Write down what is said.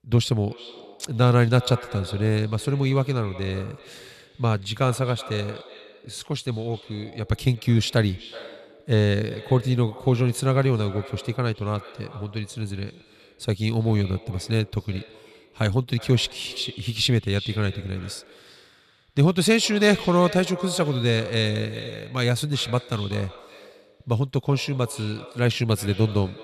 どうしてもなーならになっちゃってたんですよね、まあ、それも言い訳なので。まあ、時間探して少しでも多くやっぱ研究したり、えー、クオリティの向上につながるような動きをしていかないとなって、本当に常々最近思うようになってますね、特に。はい、本当に気を引き,引き締めてやっていかないといけないです。で、本当に先週ね、この体調崩したことで、えーまあ、休んでしまったので、まあ、本当に今週末、来週末でどんどん